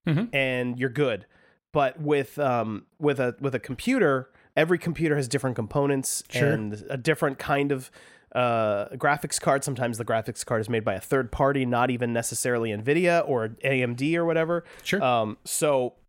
and you're good but with um with a with a computer every computer has different components sure. and a different kind of uh graphics card. Sometimes the graphics card is made by a third party, not even necessarily NVIDIA or AMD or whatever. Sure. Um so